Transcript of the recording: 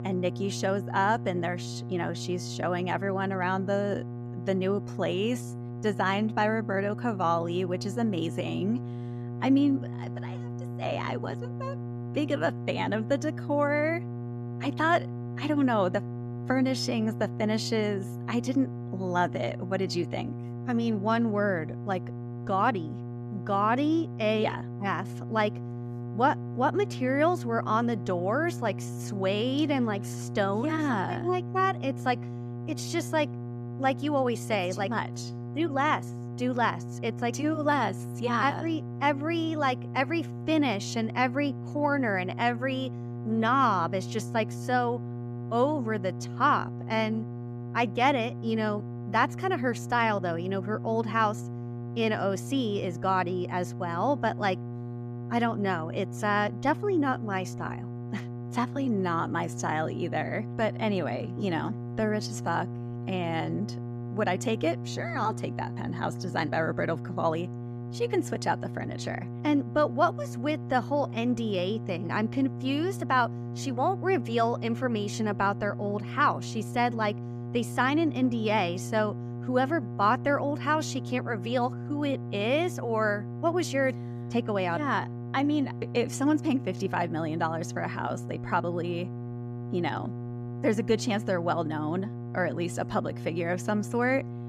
and Nikki shows up, and they're sh- you know she's showing everyone around the the new place designed by Roberto Cavalli, which is amazing. I mean, but I have to say I wasn't that big of a fan of the decor. I thought I don't know the furnishings, the finishes. I didn't love it. What did you think? I mean, one word like gaudy. Gaudy, a f yeah. like what? What materials were on the doors? Like suede and like stone, yeah, or like that. It's like it's just like like you always say, it's like too much. do less, do less. It's like do, do less, yeah. Every every like every finish and every corner and every knob is just like so over the top. And I get it, you know. That's kind of her style, though. You know, her old house in OC is gaudy as well, but like I don't know. It's uh definitely not my style. definitely not my style either. But anyway, you know, they're rich as fuck. And would I take it? Sure, I'll take that penthouse designed by Roberto Cavalli. She can switch out the furniture. And but what was with the whole NDA thing? I'm confused about she won't reveal information about their old house. She said like they sign an NDA so Whoever bought their old house, she can't reveal who it is. Or what was your takeaway on yeah, it? Yeah. I mean, if someone's paying $55 million for a house, they probably, you know, there's a good chance they're well known or at least a public figure of some sort.